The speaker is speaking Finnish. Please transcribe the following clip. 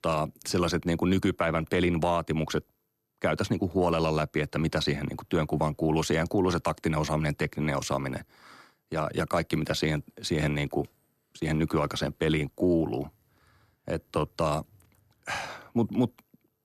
sellaiset niin kuin nykypäivän pelin vaatimukset käytäisiin niin huolella läpi, että mitä siihen niin kuin työnkuvaan kuuluu. Siihen kuuluu se taktinen osaaminen, tekninen osaaminen ja, ja kaikki, mitä siihen, siihen, niin kuin, siihen nykyaikaiseen peliin kuuluu. Et tota, Mut, mut,